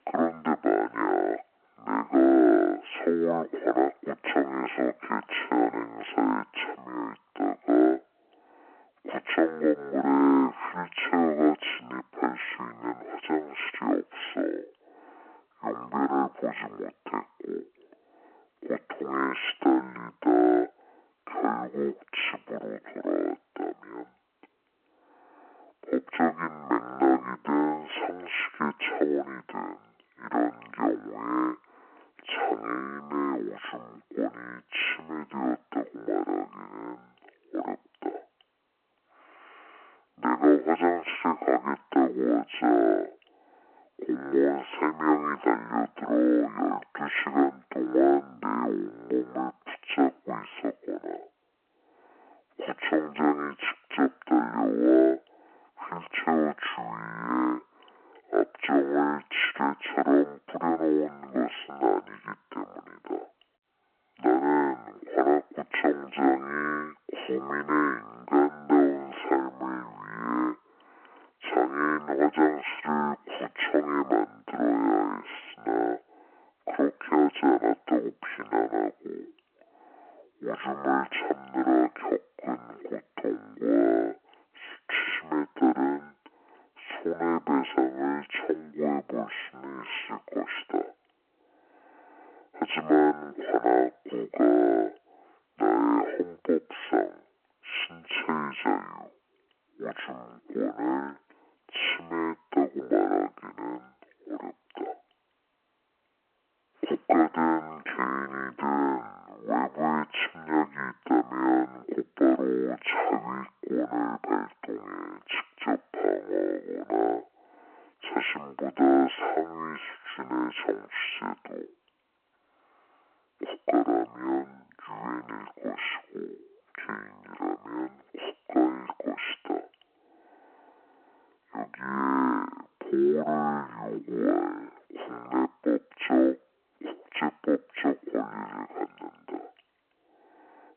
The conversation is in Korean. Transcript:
그런데 만약 내가 서울 관악구청에서 개최한 행사에 참여했다가 구청 건물에 휠체어가 진입할 수 있는 화장실이 없어 용변을 보지 못했고 고통에 시달리다 결국 집으로 돌아왔다면 법적인 맥락이든 상식의 차원이든 이런 경우에 장애인의 오줌권이 침해되었다고 말하기는 어렵다. 내가 화장실에 가겠다고 하자 공무원 3명이 달려들어 12시간 동안 내 온몸을 붙잡고 있었거나 구청장이 직접 달려와 휠체어 주위에 앞정을 지뢰처럼 뿌려놓은 것은 아니기 때문이다. 나는 관악구청장이 구민의 인간다운 삶을 위해 장애인 화장실을 구청에 만들어야 했으나 그렇게 하지 않았다고 비난하고 오줌을 참느라 겪은 고통과 수치심에 따른 손해배상을 청구해 볼 수는 있을 것이다. 하지만 관악구가 나의 헌법상 신체의 자유 오줌권을 침해했다고 말하기는 어렵다. 국가든 개인이든 외부의 침략이 있다면 곧바로 자위권을 발동해 직접 방어하거나 자신보다 상위 수준의 정치제도 국가라면 유엔일 것이고 개인이라면 국가일 것이다. 여기에 보호를 요구할 국내법적, 국제법적 권리를 갖는다.